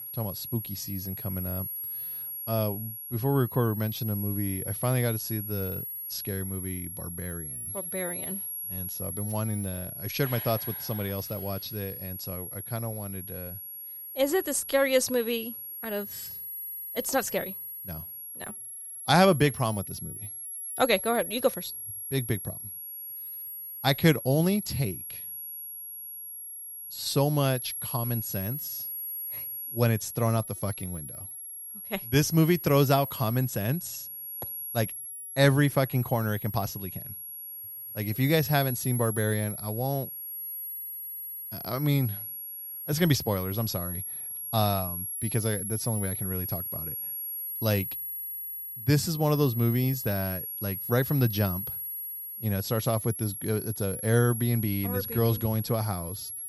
Talking about spooky season coming up. Uh, before we record, we mentioned a movie. I finally got to see the scary movie, Barbarian. Barbarian. And so I've been wanting to. I shared my thoughts with somebody else that watched it. And so I, I kind of wanted to. Is it the scariest movie out of. It's not scary. No. No. I have a big problem with this movie. Okay, go ahead. You go first. Big, big problem. I could only take so much common sense when it's thrown out the fucking window. Okay. This movie throws out common sense, like every fucking corner it can possibly can. Like if you guys haven't seen *Barbarian*, I won't. I mean, it's gonna be spoilers. I'm sorry, um, because I, that's the only way I can really talk about it. Like, this is one of those movies that, like, right from the jump, you know, it starts off with this. It's a Airbnb, Airbnb. and this girl's going to a house,